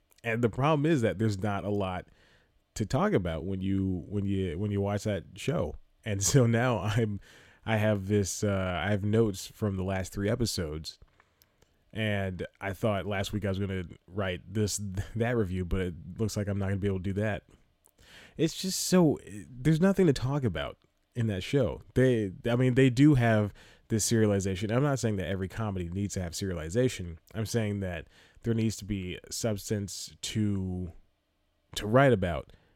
and the problem is that there's not a lot to talk about when you when you when you watch that show and so now i'm i have this uh i have notes from the last three episodes and i thought last week i was gonna write this that review but it looks like i'm not gonna be able to do that it's just so there's nothing to talk about in that show they i mean they do have This serialization. I'm not saying that every comedy needs to have serialization. I'm saying that there needs to be substance to, to write about